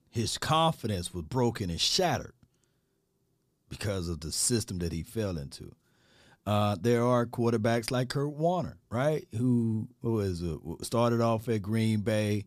His confidence was broken and shattered because of the system that he fell into. Uh, there are quarterbacks like Kurt Warner, right? Who, who is a, started off at Green Bay